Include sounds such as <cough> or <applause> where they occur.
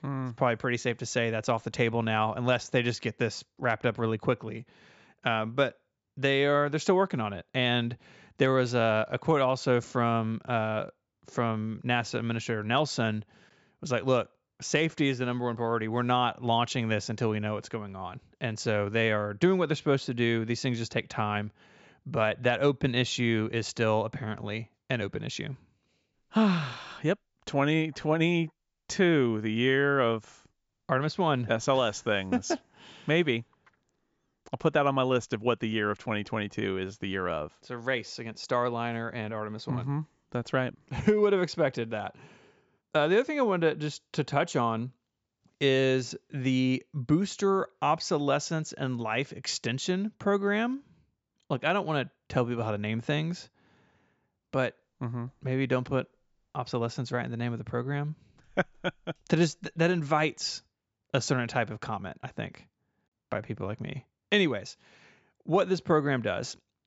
mm. it's probably pretty safe to say that's off the table now, unless they just get this wrapped up really quickly. Uh, but they are—they're still working on it. And there was a, a quote also from uh, from NASA Administrator Nelson, it was like, "Look." Safety is the number one priority. We're not launching this until we know what's going on. And so they are doing what they're supposed to do. These things just take time. But that open issue is still apparently an open issue. <sighs> yep. 2022, the year of Artemis 1. SLS things. <laughs> Maybe. I'll put that on my list of what the year of 2022 is the year of. It's a race against Starliner and Artemis 1. Mm-hmm. That's right. <laughs> Who would have expected that? Uh, the other thing i wanted to, just to touch on is the booster obsolescence and life extension program like i don't want to tell people how to name things but mm-hmm. maybe don't put obsolescence right in the name of the program <laughs> that is, that invites a certain type of comment i think by people like me anyways what this program does